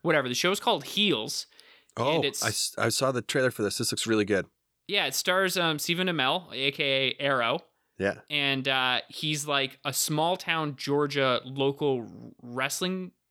Whatever. The show is called Heels. Oh, and it's- I, I saw the trailer for this. This looks really good. Yeah, it stars um, Stephen Amell, a.k.a. Arrow. Yeah. And uh, he's like a small town Georgia local wrestling